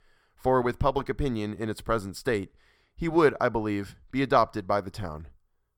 for with public opinion in its present state, he would i believe be adopted by the town